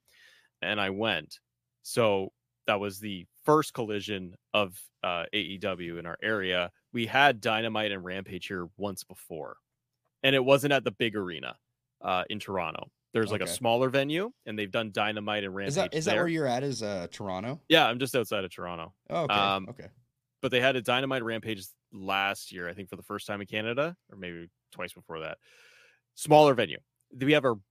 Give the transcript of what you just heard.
and i went so that was the first collision of uh, aew in our area we had dynamite and rampage here once before and it wasn't at the big arena uh, in toronto there's like okay. a smaller venue and they've done dynamite and rampage is that, is that there. where you're at is uh, toronto yeah i'm just outside of toronto oh, okay. Um, okay but they had a dynamite rampage last year i think for the first time in canada or maybe twice before that smaller venue we have our